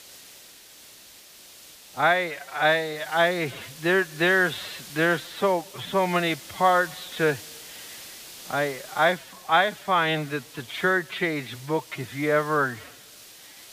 I, I, I there, there's there's so, so many parts to I, I, I find that the church age book, if you ever